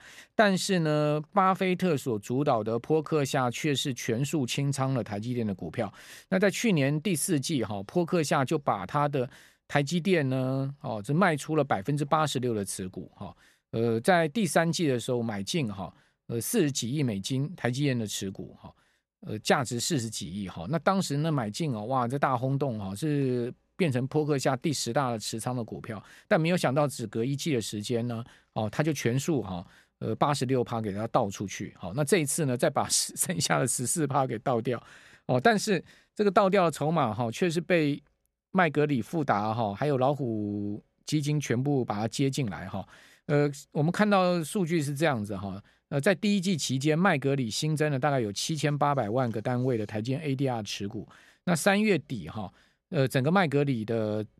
但是呢，巴菲特所主导的波克夏却是全数清仓了台积电的股票。那在去年第四季，哈波克夏就把他的台积电呢，哦，这卖出了百分之八十六的持股，哈，呃，在第三季的时候买进，哈，呃，四十几亿美金台积电的持股，哈，呃，价值四十几亿，哈，那当时呢，买进哦，哇，这大轰动，哈，是。变成破壳下第十大的持仓的股票，但没有想到只隔一季的时间呢，哦，它就全数哈，呃，八十六趴给它倒出去，好，那这一次呢，再把剩下的十四趴给倒掉，哦，但是这个倒掉的筹码哈，确实被麦格里富达哈，还有老虎基金全部把它接进来哈，呃，我们看到数据是这样子哈，呃，在第一季期间，麦格里新增了大概有七千八百万个单位的台积 A D R 持股，那三月底哈。呃，整个麦格里的